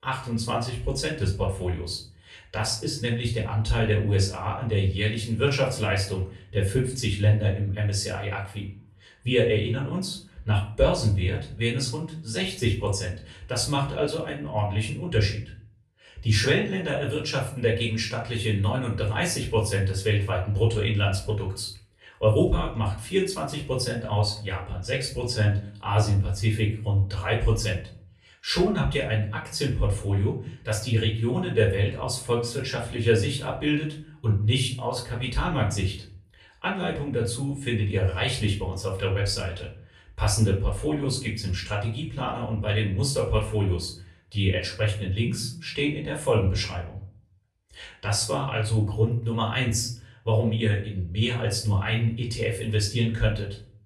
28 des Portfolios. Das ist nämlich der Anteil der USA an der jährlichen Wirtschaftsleistung der 50 Länder im MSCI-AQI. Wir erinnern uns, nach Börsenwert wären es rund 60 Prozent. Das macht also einen ordentlichen Unterschied. Die Schwellenländer erwirtschaften dagegen stattliche 39 Prozent des weltweiten Bruttoinlandsprodukts. Europa macht 24 Prozent aus, Japan 6 Prozent, Asien-Pazifik rund 3 Prozent. Schon habt ihr ein Aktienportfolio, das die Regionen der Welt aus volkswirtschaftlicher Sicht abbildet und nicht aus Kapitalmarktsicht. Anleitungen dazu findet ihr reichlich bei uns auf der Webseite. Passende Portfolios gibt es im Strategieplaner und bei den Musterportfolios. Die entsprechenden Links stehen in der Folgenbeschreibung. Das war also Grund Nummer eins, warum ihr in mehr als nur einen ETF investieren könntet.